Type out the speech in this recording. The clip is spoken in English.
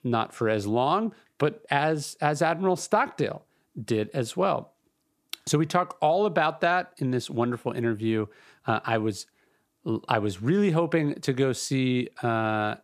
not for as long, but as as Admiral Stockdale did as well. So we talk all about that in this wonderful interview. Uh, I, was, I was really hoping to go see...